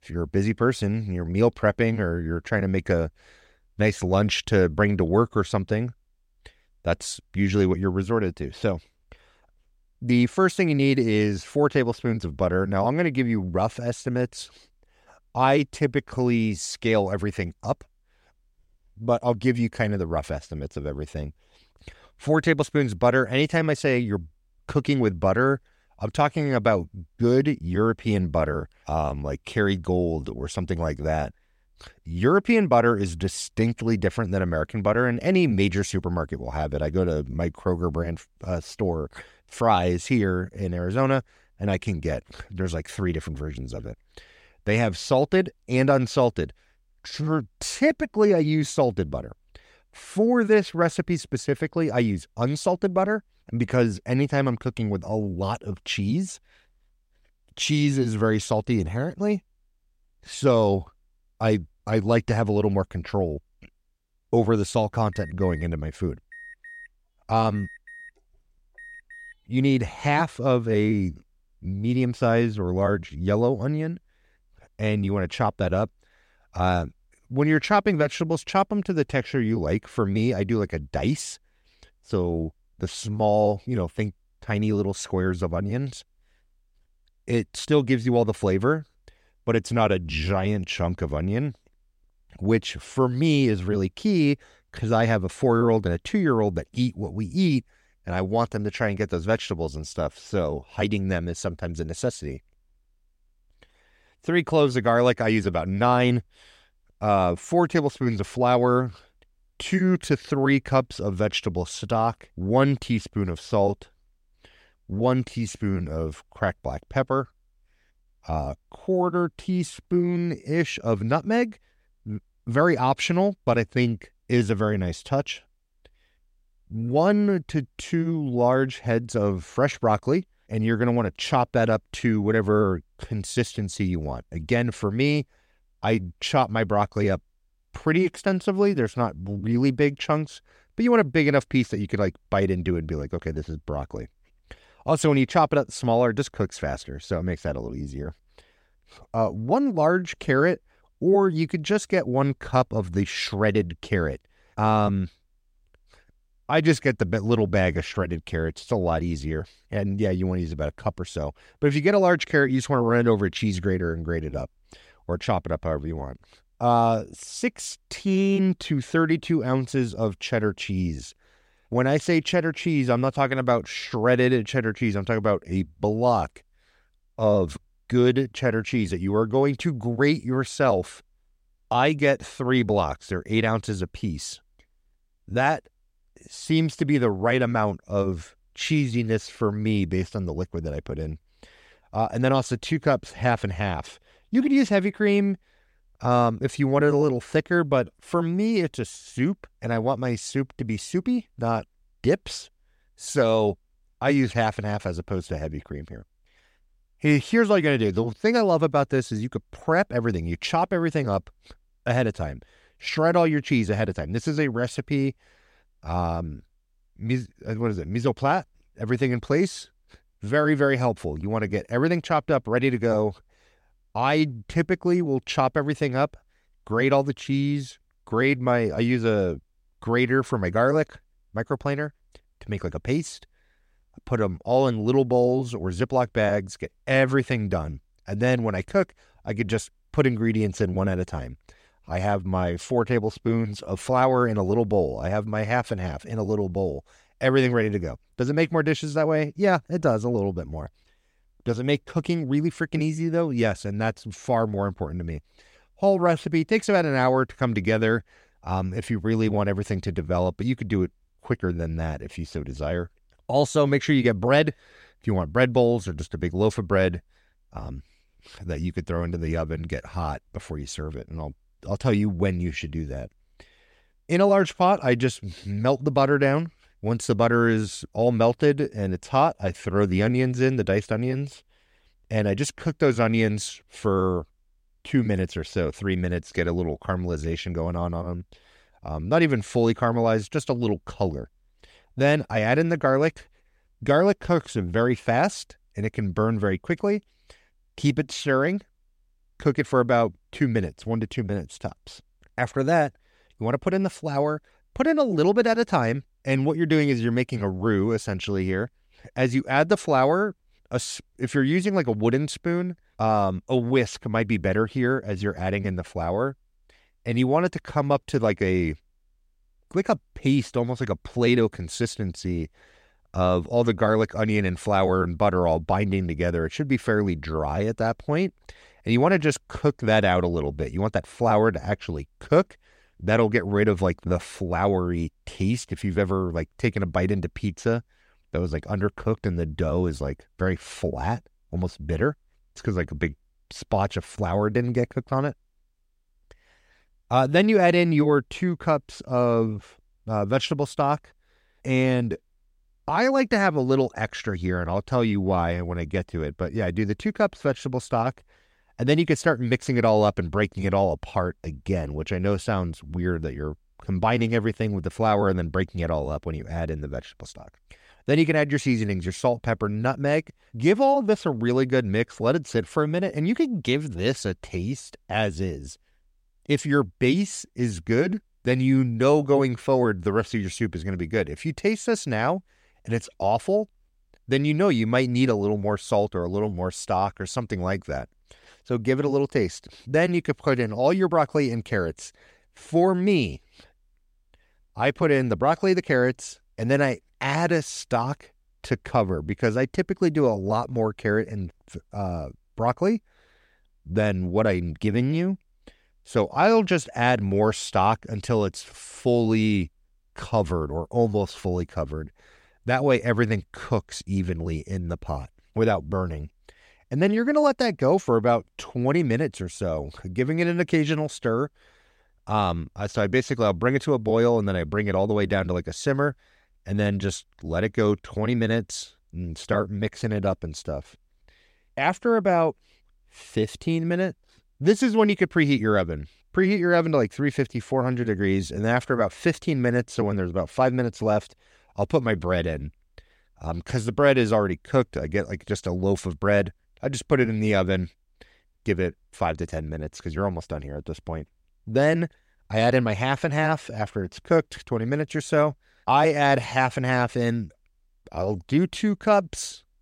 if you're a busy person, and you're meal prepping or you're trying to make a nice lunch to bring to work or something, that's usually what you're resorted to. So the first thing you need is four tablespoons of butter. Now I'm going to give you rough estimates. I typically scale everything up, but I'll give you kind of the rough estimates of everything four tablespoons butter anytime i say you're cooking with butter i'm talking about good european butter um, like Kerrygold gold or something like that european butter is distinctly different than american butter and any major supermarket will have it i go to mike kroger brand f- uh, store fries here in arizona and i can get there's like three different versions of it they have salted and unsalted T- typically i use salted butter for this recipe specifically, I use unsalted butter because anytime I'm cooking with a lot of cheese, cheese is very salty inherently. So, i I like to have a little more control over the salt content going into my food. Um, you need half of a medium sized or large yellow onion, and you want to chop that up. Uh, when you're chopping vegetables, chop them to the texture you like. For me, I do like a dice. So, the small, you know, think tiny little squares of onions. It still gives you all the flavor, but it's not a giant chunk of onion, which for me is really key cuz I have a 4-year-old and a 2-year-old that eat what we eat, and I want them to try and get those vegetables and stuff, so hiding them is sometimes a necessity. 3 cloves of garlic, I use about 9 uh, four tablespoons of flour, two to three cups of vegetable stock, one teaspoon of salt, one teaspoon of cracked black pepper, a quarter teaspoon ish of nutmeg. Very optional, but I think is a very nice touch. One to two large heads of fresh broccoli, and you're going to want to chop that up to whatever consistency you want. Again, for me, I chop my broccoli up pretty extensively. There's not really big chunks, but you want a big enough piece that you could like bite into it and be like, okay, this is broccoli. Also, when you chop it up smaller, it just cooks faster. So it makes that a little easier. Uh, one large carrot, or you could just get one cup of the shredded carrot. Um, I just get the little bag of shredded carrots. It's a lot easier. And yeah, you want to use about a cup or so. But if you get a large carrot, you just want to run it over a cheese grater and grate it up. Or chop it up however you want. Uh, 16 to 32 ounces of cheddar cheese. When I say cheddar cheese, I'm not talking about shredded cheddar cheese. I'm talking about a block of good cheddar cheese that you are going to grate yourself. I get three blocks, they're eight ounces a piece. That seems to be the right amount of cheesiness for me based on the liquid that I put in. Uh, and then also two cups, half and half. You could use heavy cream um, if you want it a little thicker, but for me, it's a soup and I want my soup to be soupy, not dips. So I use half and half as opposed to heavy cream here. Hey, here's all you're gonna do. The thing I love about this is you could prep everything, you chop everything up ahead of time, shred all your cheese ahead of time. This is a recipe. Um, mis- what is it? plat, everything in place. Very, very helpful. You wanna get everything chopped up, ready to go. I typically will chop everything up, grate all the cheese, grade my I use a grater for my garlic microplaner to make like a paste, I put them all in little bowls or ziploc bags, get everything done. And then when I cook, I could just put ingredients in one at a time. I have my four tablespoons of flour in a little bowl. I have my half and half in a little bowl, everything ready to go. Does it make more dishes that way? Yeah, it does a little bit more. Does it make cooking really freaking easy though? Yes. And that's far more important to me. Whole recipe takes about an hour to come together um, if you really want everything to develop, but you could do it quicker than that if you so desire. Also, make sure you get bread. If you want bread bowls or just a big loaf of bread um, that you could throw into the oven, get hot before you serve it. And I'll, I'll tell you when you should do that. In a large pot, I just melt the butter down. Once the butter is all melted and it's hot, I throw the onions in, the diced onions, and I just cook those onions for two minutes or so, three minutes, get a little caramelization going on on them. Um, not even fully caramelized, just a little color. Then I add in the garlic. Garlic cooks very fast and it can burn very quickly. Keep it stirring. Cook it for about two minutes, one to two minutes tops. After that, you want to put in the flour, put in a little bit at a time. And what you're doing is you're making a roux essentially here. As you add the flour, a, if you're using like a wooden spoon, um, a whisk might be better here. As you're adding in the flour, and you want it to come up to like a like a paste, almost like a Play-Doh consistency of all the garlic, onion, and flour and butter all binding together. It should be fairly dry at that point, and you want to just cook that out a little bit. You want that flour to actually cook. That'll get rid of like the floury taste. If you've ever like taken a bite into pizza that was like undercooked and the dough is like very flat, almost bitter. It's because like a big spot of flour didn't get cooked on it. Uh, then you add in your two cups of uh, vegetable stock. And I like to have a little extra here and I'll tell you why when I get to it. But yeah, I do the two cups vegetable stock. And then you can start mixing it all up and breaking it all apart again, which I know sounds weird that you're combining everything with the flour and then breaking it all up when you add in the vegetable stock. Then you can add your seasonings, your salt, pepper, nutmeg. Give all this a really good mix. Let it sit for a minute, and you can give this a taste as is. If your base is good, then you know going forward the rest of your soup is going to be good. If you taste this now and it's awful, then you know you might need a little more salt or a little more stock or something like that. So, give it a little taste. Then you could put in all your broccoli and carrots. For me, I put in the broccoli, the carrots, and then I add a stock to cover because I typically do a lot more carrot and uh, broccoli than what I'm giving you. So, I'll just add more stock until it's fully covered or almost fully covered. That way, everything cooks evenly in the pot without burning and then you're going to let that go for about 20 minutes or so giving it an occasional stir um, so i basically i will bring it to a boil and then i bring it all the way down to like a simmer and then just let it go 20 minutes and start mixing it up and stuff after about 15 minutes this is when you could preheat your oven preheat your oven to like 350 400 degrees and then after about 15 minutes so when there's about five minutes left i'll put my bread in because um, the bread is already cooked i get like just a loaf of bread I just put it in the oven, give it five to 10 minutes because you're almost done here at this point. Then I add in my half and half after it's cooked, 20 minutes or so. I add half and half in. I'll do two cups,